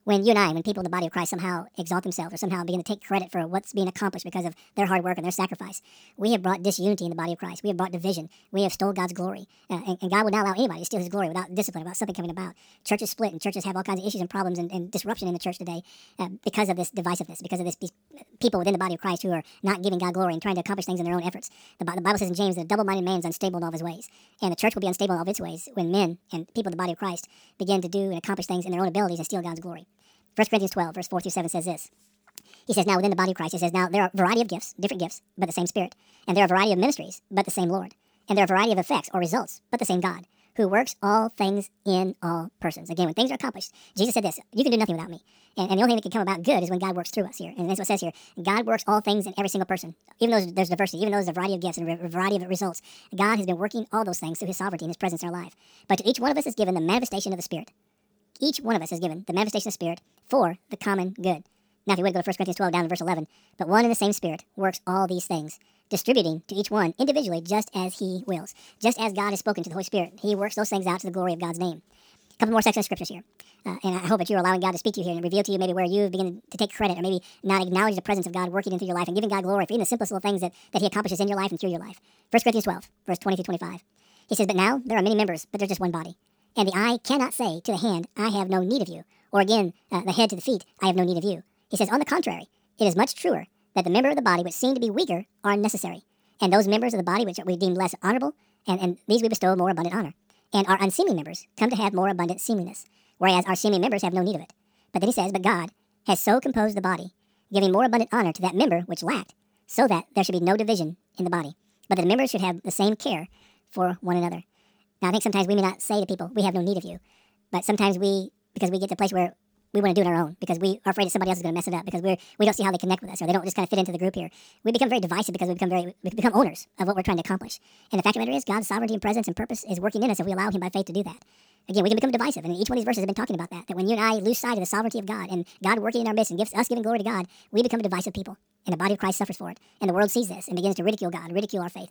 when you and i when people in the body of christ somehow exalt themselves or somehow begin to take credit for what's being accomplished because of their hard work and their sacrifice we have brought disunity in the body of christ we have brought division we have stole god's glory uh, and, and god will not allow anybody to steal his glory without discipline without something coming about Churches split and churches have all kinds of issues and problems and, and disruption in the church today uh, because of this divisiveness, because of this, these people within the body of Christ who are not giving God glory and trying to accomplish things in their own efforts. The, the Bible says in James that a double minded man is unstable in all of his ways. And the church will be unstable in all of its ways when men and people in the body of Christ begin to do and accomplish things in their own abilities and steal God's glory. 1 Corinthians 12, verse 4 through 7 says this. He says, Now, within the body of Christ, he says, Now there are a variety of gifts, different gifts, but the same Spirit. And there are a variety of ministries, but the same Lord. And there are a variety of effects or results, but the same God, who works all things in all persons. Again, when things are accomplished, Jesus said this You can do nothing without me. And, and the only thing that can come about good is when god works through us here and, and that's what it says here god works all things in every single person even though there's, there's diversity even though there's a variety of gifts and a re- variety of results god has been working all those things through his sovereignty and his presence in our life but to each one of us is given the manifestation of the spirit each one of us is given the manifestation of the spirit for the common good now if you would go to 1 corinthians 12 down to verse 11 but one and the same spirit works all these things distributing to each one individually just as he wills just as god has spoken to the holy spirit he works those things out to the glory of god's name a couple more sections of scriptures here uh, and i hope that you are allowing god to speak to you here and reveal to you maybe where you've begun to to take credit or maybe not acknowledge the presence of god working in through your life and giving god glory for even the simplest little things that that he accomplishes in your life and through your life 1 corinthians 12 verse 20 through 25. he says but now there are many members but there's just one body and the eye cannot say to the hand i have no need of you or again uh, the head to the feet i have no need of you he says on the contrary it is much truer that the members of the body which seem to be weaker are necessary, and those members of the body which are, we deem less honourable, and, and these we bestow more abundant honour, and our unseemly members come to have more abundant seemliness, whereas our seeming members have no need of it. but then he says, but god has so composed the body, giving more abundant honour to that member which lacked, so that there should be no division. In the body, but that the members should have the same care for one another. Now, I think sometimes we may not say to people, we have no need of you, but sometimes we because we get to a place where we want to do it our own, because we are afraid that somebody else is going to mess it up, because we're we don't see how they connect with us or they don't just kind of fit into the group here. We become very divisive because we become very we become owners of what we're trying to accomplish. And the fact of the matter is God's sovereignty and presence and purpose is working in us if we allow him by faith to do that. Again, we can become divisive. And in each one of these verses, I've been talking about that, that when you and I lose sight of the sovereignty of God and God working in our midst and gives us giving glory to God, we become a divisive people. And the body of Christ suffers for it. And the world sees this and begins to ridicule God, ridicule our